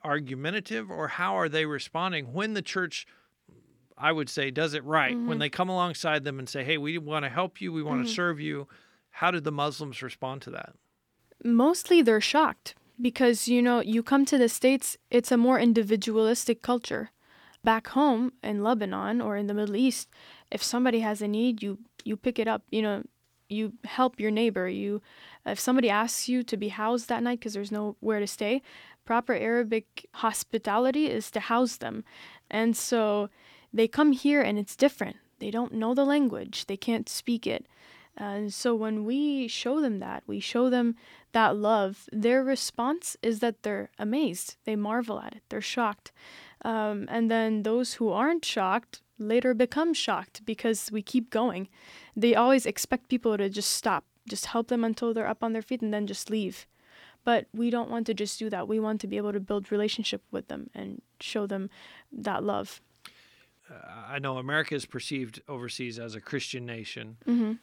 argumentative or how are they responding when the church i would say does it right mm-hmm. when they come alongside them and say, "Hey, we want to help you, we want mm-hmm. to serve you." How did the muslims respond to that? mostly they're shocked because you know you come to the states it's a more individualistic culture back home in lebanon or in the middle east if somebody has a need you you pick it up you know you help your neighbor you if somebody asks you to be housed that night because there's nowhere to stay proper arabic hospitality is to house them and so they come here and it's different they don't know the language they can't speak it and so when we show them that we show them that love their response is that they're amazed they marvel at it they're shocked um, and then those who aren't shocked later become shocked because we keep going they always expect people to just stop just help them until they're up on their feet and then just leave but we don't want to just do that we want to be able to build relationship with them and show them that love I know America is perceived overseas as a Christian nation. Mm-hmm.